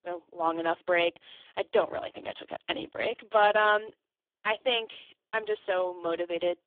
you know, long enough break. I don't really think I took any break, but um. I think I'm just so motivated